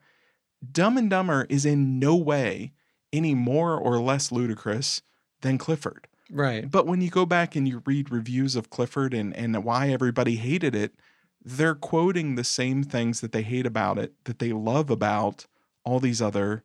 Dumb and Dumber is in no way any more or less ludicrous than Clifford. Right, but when you go back and you read reviews of Clifford and, and why everybody hated it, they're quoting the same things that they hate about it that they love about all these other